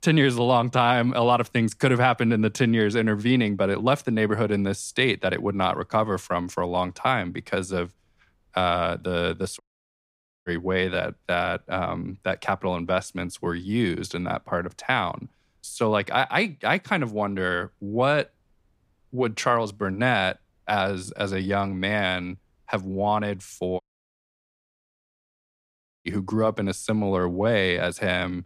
ten years is a long time. A lot of things could have happened in the ten years intervening, but it left the neighborhood in this state that it would not recover from for a long time because of uh, the the sort predatory way that that um, that capital investments were used in that part of town. So, like, I I, I kind of wonder what. Would Charles Burnett, as as a young man, have wanted for community who grew up in a similar way as him